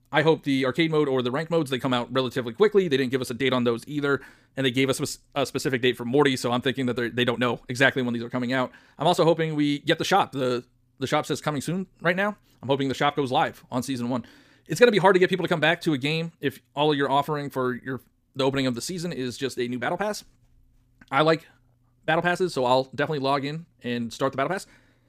I hope the arcade mode or the rank modes they come out relatively quickly. They didn't give us a date on those either, and they gave us a specific date for Morty. So I'm thinking that they they don't know exactly when these are coming out i'm also hoping we get the shop the, the shop says coming soon right now i'm hoping the shop goes live on season one it's going to be hard to get people to come back to a game if all of your offering for your the opening of the season is just a new battle pass i like battle passes so i'll definitely log in and start the battle pass